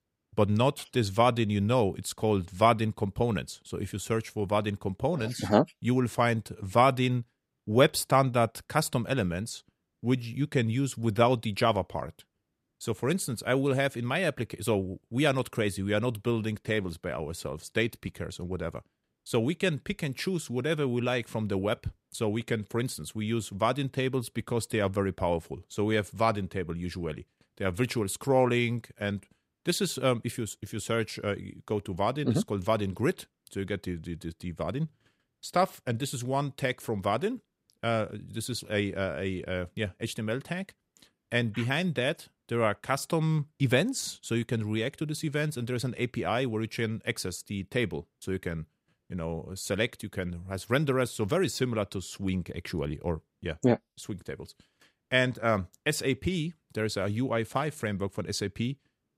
but not this Vardin you know. It's called Vardin Components. So if you search for Vardin Components, uh-huh. you will find Vardin Web Standard Custom Elements, which you can use without the Java part. So for instance, I will have in my application. So we are not crazy. We are not building tables by ourselves, date pickers or whatever. So we can pick and choose whatever we like from the web. So we can, for instance, we use Vadin tables because they are very powerful. So we have Vadin table usually. They are virtual scrolling, and this is um, if you if you search, uh, go to Vadin. Mm-hmm. It's called Vadin Grid. So you get the the, the, the Vadin stuff, and this is one tag from Vadin. Uh, this is a a, a uh, yeah HTML tag, and behind that there are custom events, so you can react to these events, and there is an API where you can access the table, so you can. You know, select, you can as renderers. So, very similar to Swing, actually, or yeah, yeah. Swing tables. And um, SAP, there's a UI5 framework for SAP.